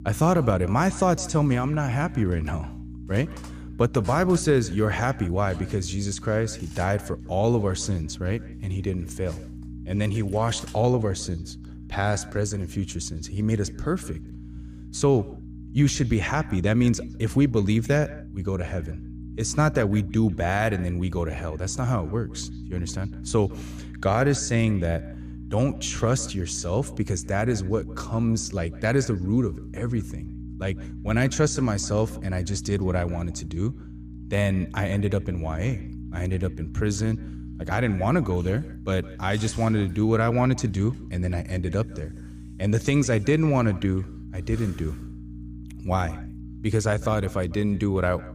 I thought about it. My thoughts tell me I'm not happy right now, right? But the Bible says you're happy why? Because Jesus Christ, he died for all of our sins, right? And he didn't fail. And then he washed all of our sins, past, present and future sins. He made us perfect. So, you should be happy. That means if we believe that, we go to heaven. It's not that we do bad and then we go to hell. That's not how it works. Do you understand? So, God is saying that don't trust yourself because that is what comes like that is the root of everything. Like when I trusted myself and I just did what I wanted to do, then I ended up in YA. I ended up in prison. Like I didn't want to go there, but I just wanted to do what I wanted to do. And then I ended up there. And the things I didn't want to do, I didn't do. Why? Because I thought if I, I,